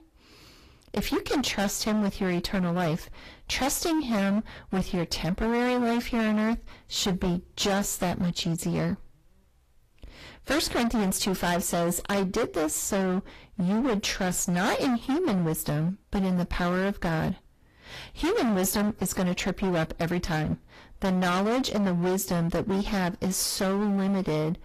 If you can trust Him with your eternal life, Trusting him with your temporary life here on earth should be just that much easier. First Corinthians 2 5 says, I did this so you would trust not in human wisdom, but in the power of God. Human wisdom is going to trip you up every time. The knowledge and the wisdom that we have is so limited